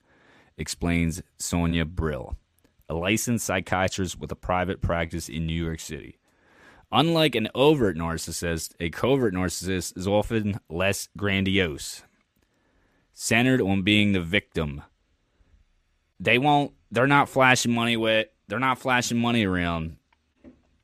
explains Sonia Brill, a licensed psychiatrist with a private practice in New York City. Unlike an overt narcissist, a covert narcissist is often less grandiose, centered on being the victim. They won't they're not flashing money with they're not flashing money around.